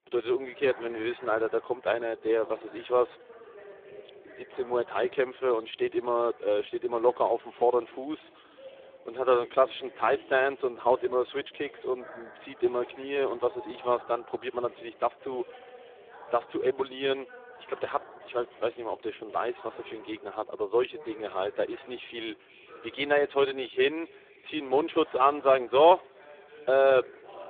Bedeutet umgekehrt, wenn wir wissen, Alter, da kommt einer, der was ist ich was, 17 Muay Thai Kämpfe und steht immer, steht immer locker auf dem vorderen Fuß. Und hat dann einen klassischen tie stance und haut immer Switch-Kicks und zieht immer Knie und was weiß ich was. Dann probiert man natürlich, das zu, das zu emulieren. Ich glaube, der hat, ich weiß nicht mal, ob der schon weiß, was er für einen Gegner hat. Aber solche Dinge halt, da ist nicht viel. Wir gehen da jetzt heute nicht hin, ziehen Mundschutz an, sagen so, äh,